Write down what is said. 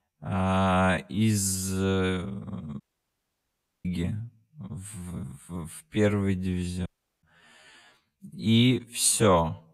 а, из а, премьер-лиги в, в, в первый дивизион. И все.